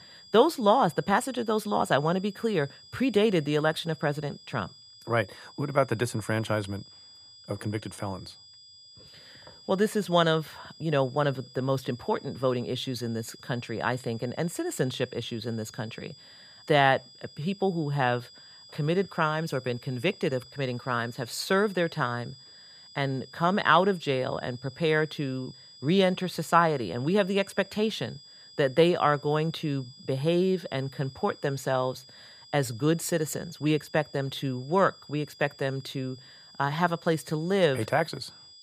those laws, the passage of those laws, I want to be clear, predated the election of President Trump. right. What about the disenfranchisement of convicted felons? Well, this is one of you know one of the most important voting issues in this country, I think, and, and citizenship issues in this country that people who have committed crimes or been convicted of committing crimes have served their time. And come out of jail and prepare to re enter society. And we have the expectation that they are going to behave and comport themselves as good citizens. We expect them to work. We expect them to uh, have a place to live. To pay taxes.